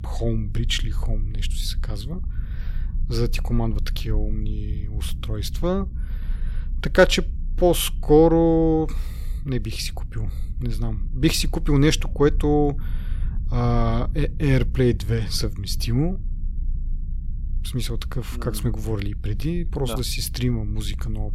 Home Bridge или Home, нещо си се казва, за да ти командва такива умни устройства. Така че по-скоро не бих си купил. Не знам. Бих си купил нещо, което а, е AirPlay 2 съвместимо в смисъл такъв, как сме говорили преди, просто да. да си стрима музика много